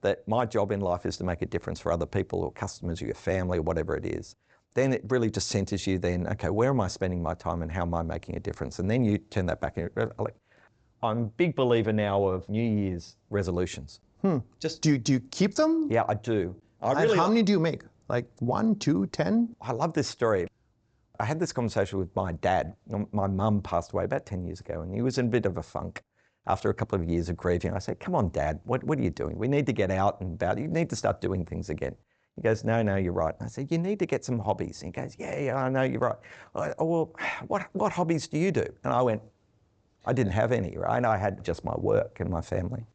that my job in life is to make a difference for other people or customers or your family or whatever it is, then it really just centers you then, okay, where am I spending my time and how am I making a difference? And then you turn that back into i'm a big believer now of new year's resolutions hmm. just do, do you keep them yeah i do I really how like, many do you make like one two ten i love this story i had this conversation with my dad my mum passed away about ten years ago and he was in a bit of a funk after a couple of years of grieving i said come on dad what, what are you doing we need to get out and about you need to start doing things again he goes no no you're right i said you need to get some hobbies and he goes yeah yeah i know you're right I said, oh, well, what, what hobbies do you do and i went I didn't have any, and right? I had just my work and my family.